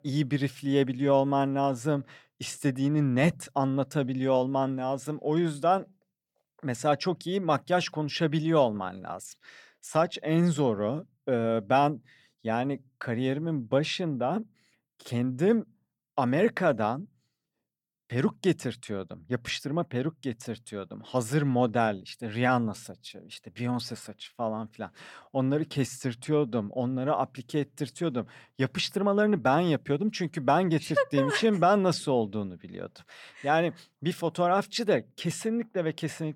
iyi birifleyebiliyor olman lazım. İstediğini net anlatabiliyor olman lazım. O yüzden mesela çok iyi makyaj konuşabiliyor olman lazım. Saç en zoru. Ben yani kariyerimin başında kendim Amerika'dan, peruk getirtiyordum. Yapıştırma peruk getirtiyordum. Hazır model işte Rihanna saçı işte Beyoncé saçı falan filan. Onları kestirtiyordum. Onları aplike ettirtiyordum. Yapıştırmalarını ben yapıyordum. Çünkü ben getirdiğim için ben nasıl olduğunu biliyordum. Yani bir fotoğrafçı da kesinlikle ve